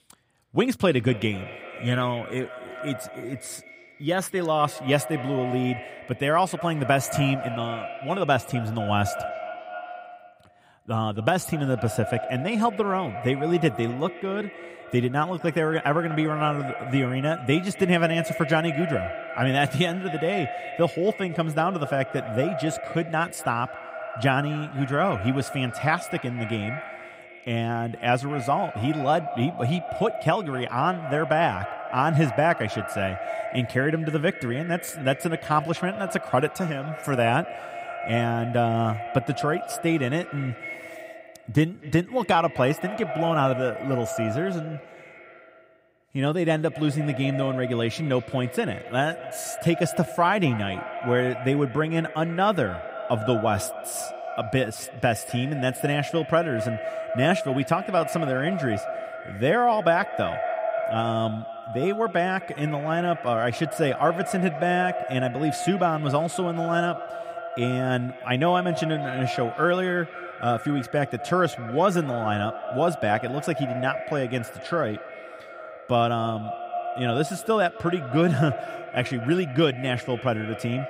Wings played a good game. You know, it, it's, it's, yes, they lost. Yes, they blew a lead, but they're also playing the best team in the, one of the best teams in the West, uh, the best team in the Pacific, and they held their own. They really did. They looked good. They did not look like they were ever going to be run out of the arena. They just didn't have an answer for Johnny Goudreau. I mean, at the end of the day, the whole thing comes down to the fact that they just could not stop Johnny Goudreau. He was fantastic in the game, and as a result, he led he he put Calgary on their back, on his back, I should say, and carried him to the victory. And that's that's an accomplishment, and that's a credit to him for that. And uh, but Detroit stayed in it and didn't didn't look out of place, didn't get blown out of the Little Caesars and. You know they'd end up losing the game though in regulation, no points in it. Let's take us to Friday night where they would bring in another of the West's best team, and that's the Nashville Predators. And Nashville, we talked about some of their injuries; they're all back though. Um, they were back in the lineup, or I should say, Arvidsson had back, and I believe Subban was also in the lineup. And I know I mentioned in a show earlier uh, a few weeks back that Turris was in the lineup, was back. It looks like he did not play against Detroit. But um, you know this is still that pretty good, actually really good Nashville Predator team,